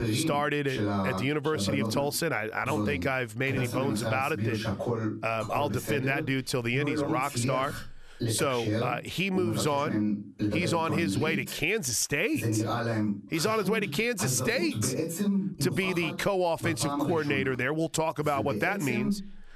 started at, at the University of Tulsa. I, I don't think I've made any bones about it that uh, I'll defend that dude till the end. He's a rock star. So uh, he moves on. He's on his way to Kansas State. He's on his way to Kansas State to be the co-offensive coordinator there. We'll talk about what that means.